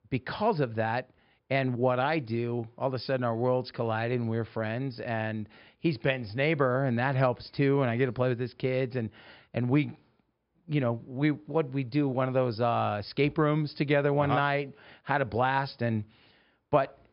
because of that and what I do, all of a sudden, our worlds collided, and we're friends. And he's Ben's neighbor, and that helps too. And I get to play with his kids, and, and we, you know, we what we do one of those uh, escape rooms together one uh-huh. night, had a blast. And but